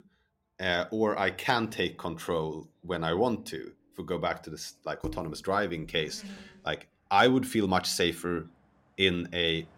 uh, or I can take control when I want to. If we go back to this like autonomous driving case, like I would feel much safer in a,